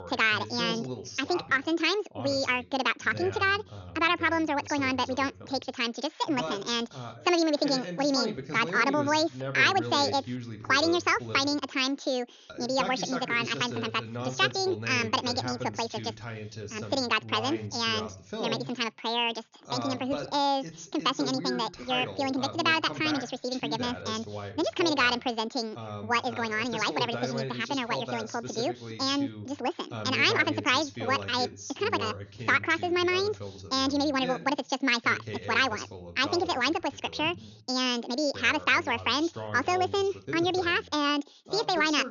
to God. And I think oftentimes we are good about talking to God. About our problems or what's going on, but we don't take the time to just sit and listen. And some of you may be thinking, What do you mean, God's audible voice? I would say it's quieting yourself, finding a time to maybe you have worship music on. I find sometimes that's distracting, um, but it may get me to a place of just um, sitting in God's presence and there might be some time of prayer just thanking him for who he is confessing anything that you're feeling convicted about at that time and just receiving forgiveness and then just coming to god and presenting what is going on in your life whatever decision needs to happen or what you're feeling pulled to do and just listen and i'm often surprised what i it's kind of like a thought crosses my mind and you may be wondering well what if it's just my thought it's what i want I think if it lines up with scripture, and maybe have a spouse or a friend also listen on your behalf and see if they line up.